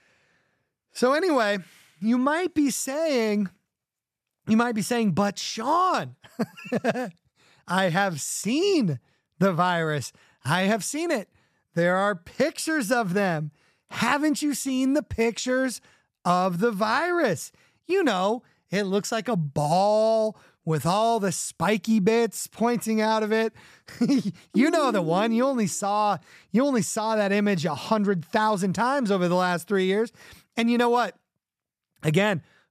So, anyway, you might be saying, you might be saying, but Sean, I have seen the virus. I have seen it. There are pictures of them. Haven't you seen the pictures? Of the virus. You know, it looks like a ball with all the spiky bits pointing out of it. You know, the one you only saw, you only saw that image a hundred thousand times over the last three years. And you know what? Again,